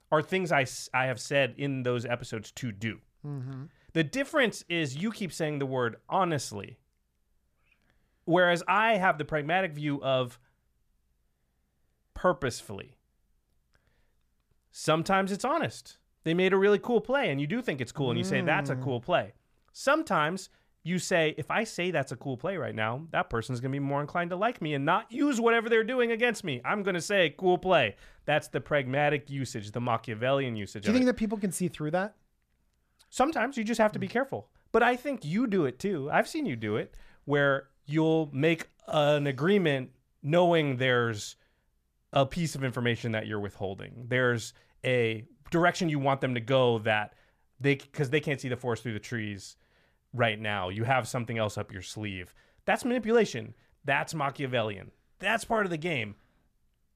are things I I have said in those episodes to do. Mm-hmm. The difference is, you keep saying the word honestly, whereas I have the pragmatic view of purposefully. Sometimes it's honest. They made a really cool play, and you do think it's cool, and you mm. say, That's a cool play. Sometimes you say, If I say that's a cool play right now, that person's going to be more inclined to like me and not use whatever they're doing against me. I'm going to say, Cool play. That's the pragmatic usage, the Machiavellian usage. Do you think of it. that people can see through that? Sometimes you just have to be mm. careful. But I think you do it too. I've seen you do it where you'll make an agreement knowing there's. A piece of information that you're withholding. There's a direction you want them to go that they, because they can't see the forest through the trees, right now. You have something else up your sleeve. That's manipulation. That's Machiavellian. That's part of the game.